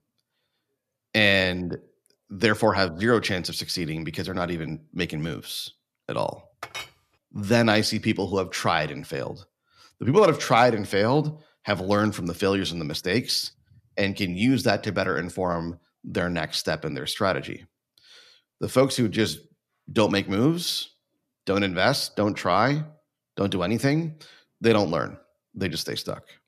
and therefore have zero chance of succeeding because they're not even making moves at all. Then I see people who have tried and failed. The people that have tried and failed have learned from the failures and the mistakes and can use that to better inform their next step in their strategy the folks who just don't make moves don't invest don't try don't do anything they don't learn they just stay stuck